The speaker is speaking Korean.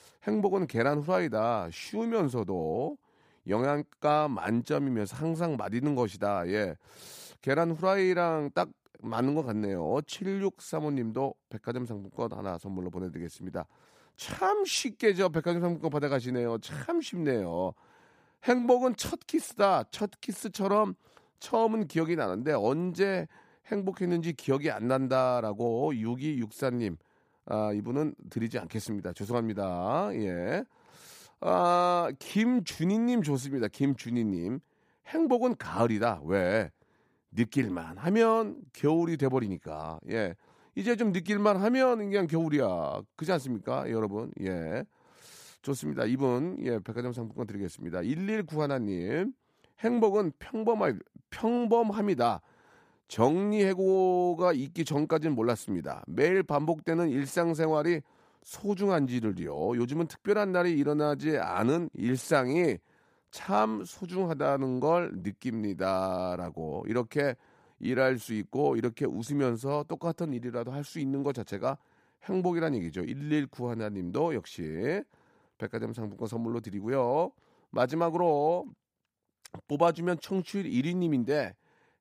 행복은 계란후라이다. 쉬우면서도 영양가 만점이면서 항상 맛있는 것이다. 예. 계란 후라이랑 딱 맞는 것 같네요. 76 사모님도 백화점 상품권 하나 선물로 보내드리겠습니다. 참 쉽게죠. 백화점 상품권 받아가시네요. 참 쉽네요. 행복은 첫 키스다. 첫 키스처럼 처음은 기억이 나는데 언제 행복했는지 기억이 안 난다라고 6264님 아 이분은 드리지 않겠습니다. 죄송합니다. 예. 아, 김준희님 좋습니다. 김준희님. 행복은 가을이다. 왜? 느낄만 하면 겨울이 돼버리니까. 예. 이제 좀 느낄만 하면 그냥 겨울이야. 그지 렇 않습니까? 여러분. 예. 좋습니다. 이분, 예. 백화점 상품권 드리겠습니다. 11911님. 행복은 평범할 평범합니다. 정리해고가 있기 전까지는 몰랐습니다. 매일 반복되는 일상생활이 소중한 일을요 요즘은 특별한 날이 일어나지 않은 일상이 참 소중하다는 걸 느낍니다. 라고. 이렇게 일할 수 있고, 이렇게 웃으면서 똑같은 일이라도 할수 있는 것 자체가 행복이라는 얘기죠. 11911님도 역시 백화점 상품권 선물로 드리고요. 마지막으로 뽑아주면 청취일 1위님인데